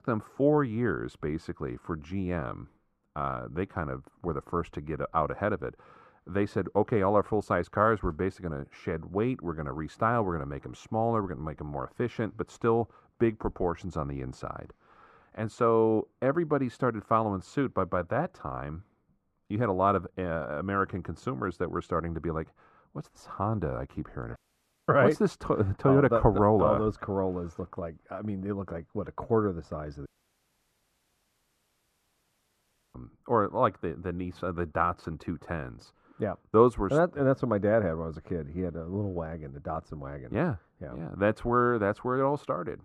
them four years, basically, for GM. Uh, they kind of were the first to get out ahead of it. They said, okay, all our full size cars, we're basically going to shed weight. We're going to restyle. We're going to make them smaller. We're going to make them more efficient, but still big proportions on the inside. And so everybody started following suit. But by that time, you had a lot of uh, American consumers that were starting to be like, "What's this Honda I keep hearing about? right. What's this to- Toyota uh, the, Corolla?" The, the, all those Corollas look like—I mean, they look like what a quarter the size of these um, or like the, the Nissan, the Datsun two tens. Yeah, those were, st- and, that, and that's what my dad had when I was a kid. He had a little wagon, the Datsun wagon. Yeah, yeah. yeah. That's where that's where it all started.